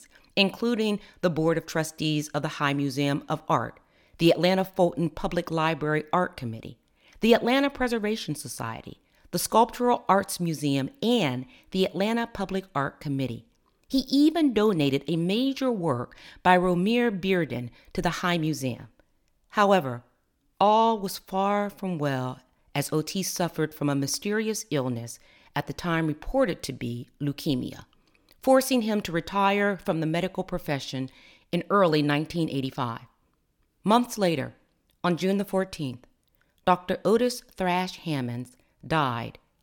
including the Board of Trustees of the High Museum of Art, the Atlanta Fulton Public Library Art Committee, the Atlanta Preservation Society, the Sculptural Arts Museum, and the Atlanta Public Art Committee, he even donated a major work by Romare Bearden to the High Museum. However, all was far from well as Otis suffered from a mysterious illness. At the time reported to be leukemia, forcing him to retire from the medical profession in early 1985. Months later, on June the 14th, Dr. Otis Thrash Hammonds died